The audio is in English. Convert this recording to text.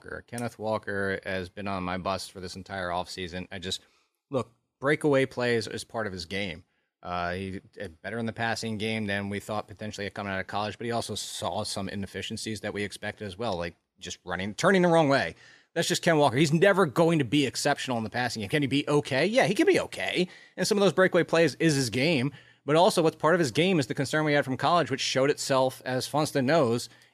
Kenneth Walker has been on my bust for this entire offseason. I just look breakaway plays is, is part of his game. Uh he did better in the passing game than we thought potentially had coming out of college, but he also saw some inefficiencies that we expected as well, like just running, turning the wrong way. That's just Ken Walker. He's never going to be exceptional in the passing And Can he be okay? Yeah, he can be okay. And some of those breakaway plays is his game. But also, what's part of his game is the concern we had from college, which showed itself, as Funston knows,